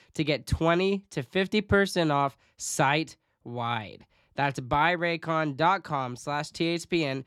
to get 20 to 50% off site wide. That's buyraycon.com slash THPN